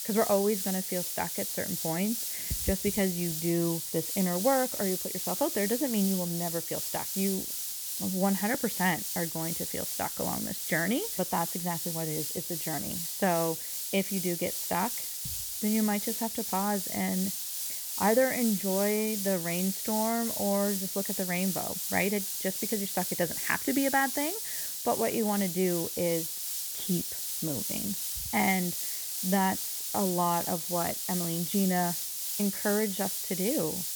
we're always going to feel stuck at certain points. Just because you do this inner work or you put yourself out there doesn't mean you will never feel stuck. You 100% are going to feel stuck along this journey, but that's exactly what it is. It's a journey. So if you do get stuck, then you might just have to pause and either enjoy the rainstorm or just look at the rainbow, right? It, just because you're stuck, it doesn't have to be a bad thing. But what you want to do is keep moving. And that's a lot of what Emily and Gina encourage us to do.